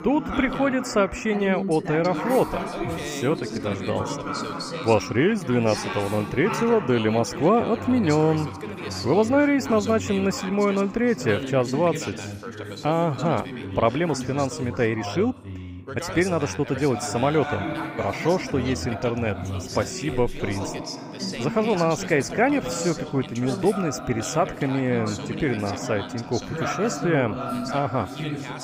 Тут приходит сообщение от аэрофлота. Все-таки дождался. Ваш рейс 12.03, Дели-Москва, отменен. Вывозной рейс назначен на 7.03, в час 20. Ага, проблему с финансами то и решил. А теперь надо что-то делать с самолетом. Хорошо, что есть интернет. Спасибо принцу. Захожу на SkyScanner, все какое-то неудобное, с пересадками. Теперь на сайт Тиньков Путешествия. Ага,